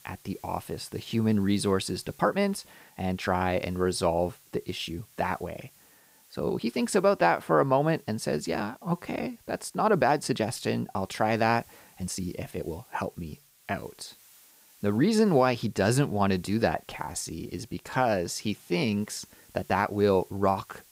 at the office, the human resources department, and try and resolve the issue that way. So he thinks about that for a moment and says, Yeah, okay, that's not a bad suggestion. I'll try that and see if it will help me out. The reason why he doesn't want to do that, Cassie, is because he thinks that that will rock